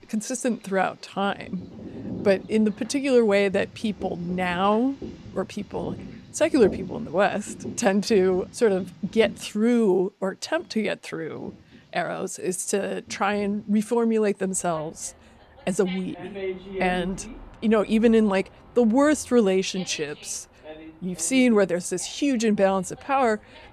consistent throughout time but in the particular way that people now, or people, secular people in the West, tend to sort of get through or attempt to get through arrows is to try and reformulate themselves as a we. And, you know, even in like the worst relationships you've seen where there's this huge imbalance of power,